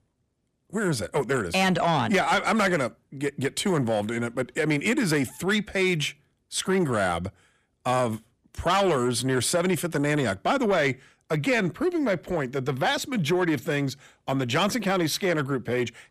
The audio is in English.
Where is it? Oh, there it is. And on. Yeah, I, I'm not gonna get, get too involved in it, but I mean, it is a three page screen grab of prowlers near 75th and Antioch. By the way again, proving my point that the vast majority of things on the johnson county scanner group page